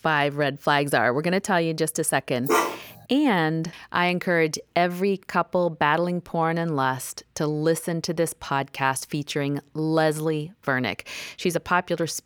five red flags are. We're going to tell you in just a second. And I encourage every couple battling porn and lust to listen to this podcast featuring Leslie Vernick. She's a popular